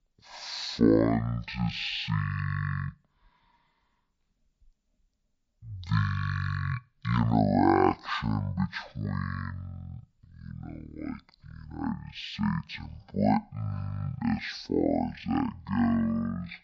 fun to see the interaction between you know like the united states and britain as far as that goes